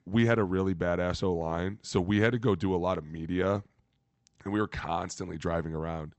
we had a really badass line, so we had to go do a lot of media, and we were constantly driving around